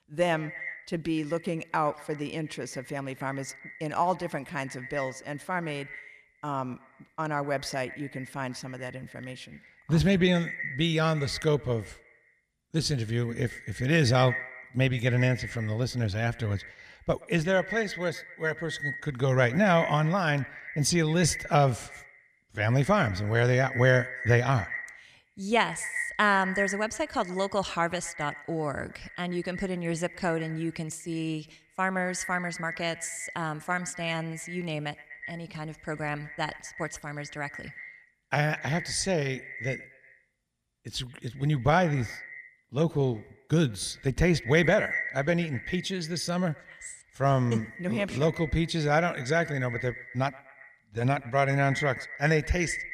them to be looking out for the interests of family farmers in all different kinds of bills. and farm aid um, on our website, you can find some of that information. This on. may be beyond the scope of this interview. if if it is, I'll maybe get an answer from the listeners afterwards. But is there a place where, where a person could go right now online and see a list of family farms and where they are, where they are? Yes, um, there's a website called LocalHarvest.org, and you can put in your zip code, and you can see farmers, farmers markets, um, farm stands—you name it—any kind of program that supports farmers directly. I, I have to say that it's, it's when you buy these local goods, they taste way better. I've been eating peaches this summer yes. from New Hampshire local peaches. I don't exactly know, but they're not—they're not brought in on trucks, and they taste.